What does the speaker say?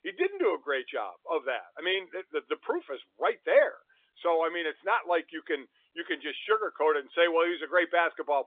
he didn't do a great job of that. I mean, the, the, the proof is right there. So I mean it's not like you can you can just sugarcoat it and say, well, he's a great basketball